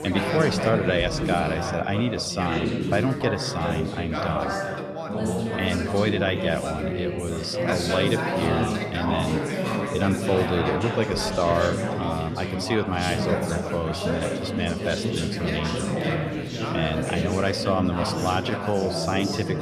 and before i started i asked god i said i need a sign if i don't get a sign i'm done and boy, did I get one. It was a light appeared and then it unfolded. It looked like a star. Um, I could see with my eyes open or closed, and then it just manifested into an angel. And I know what I saw. I'm the most logical, scientific